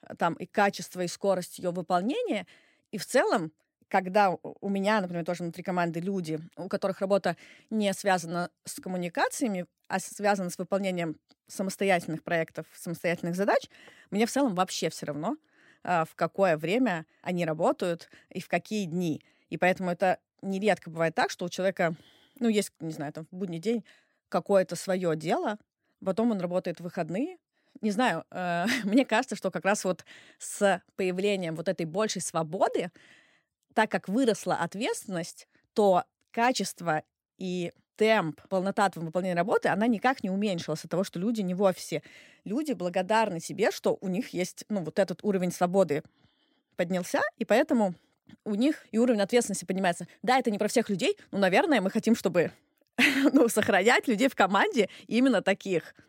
там, и качество, и скорость ее выполнения. И в целом, когда у меня, например, тоже внутри команды люди, у которых работа не связана с коммуникациями, а связана с выполнением самостоятельных проектов, самостоятельных задач, мне в целом вообще все равно, в какое время они работают и в какие дни. И поэтому это нередко бывает так, что у человека, ну, есть, не знаю, там, в будний день какое-то свое дело, потом он работает в выходные, не знаю, мне кажется, что как раз вот с появлением вот этой большей свободы, так как выросла ответственность, то качество и темп полнотатого выполнения работы, она никак не уменьшилась от того, что люди не в офисе. Люди благодарны себе, что у них есть, ну, вот этот уровень свободы поднялся, и поэтому у них и уровень ответственности поднимается. Да, это не про всех людей, но, наверное, мы хотим, чтобы... Ну, сохранять людей в команде именно таких.